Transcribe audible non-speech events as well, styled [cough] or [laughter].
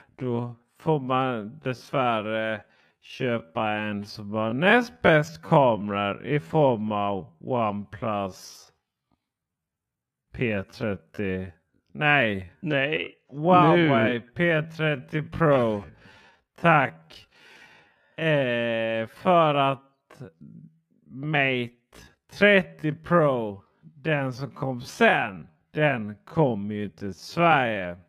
då får man dessvärre köpa en som har näst bäst kameror i form av OnePlus P30. Nej, Nej One P30 Pro. [laughs] Tack. Uh, för att Mate 30 Pro. Den som kom sen, den kom ju inte till Sverige.